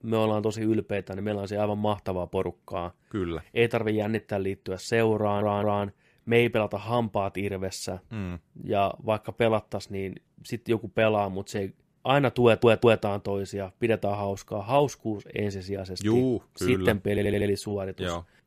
me ollaan tosi ylpeitä, niin meillä on siellä aivan mahtavaa porukkaa. Kyllä. Ei tarvitse jännittää liittyä seuraan, me ei pelata hampaat irvessä, mm. ja vaikka pelattaisiin, niin sitten joku pelaa, mutta se ei, Aina tuetaan toisia, pidetään hauskaa, hauskuus ensisijaisesti, Juu, sitten pelisuoritus. Joo.